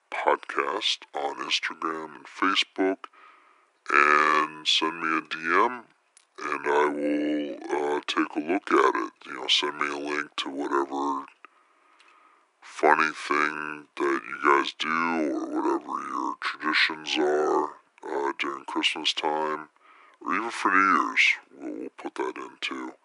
podcast on instagram and facebook and send me a dm and i will uh, take a look at it you know send me a link to whatever funny thing that you guys do or whatever your traditions are uh, during christmas time or even for new year's we'll, we'll put that in